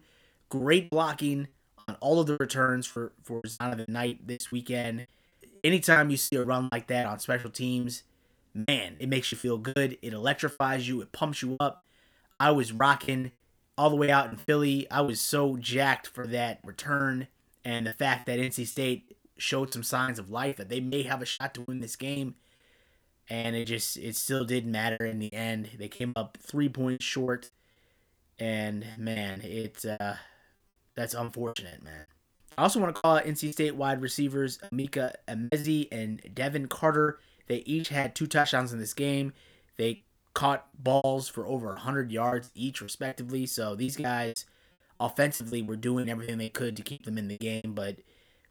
Great blocking on all of the returns for, for Zonovan Knight this weekend. Anytime you see a run like that on special teams, man, it makes you feel good. It electrifies you, it pumps you up. I was rocking all the way out in Philly. I was so jacked for that return and the fact that NC State showed some signs of life that they may have a shot to win this game and it just it still didn't matter in the end they came up three points short and man it's uh that's unfortunate man I also want to call out NC State wide receivers Amika Emezi and Devin Carter they each had two touchdowns in this game they caught balls for over 100 yards each respectively so these guys offensively were doing everything they could to keep them in the game but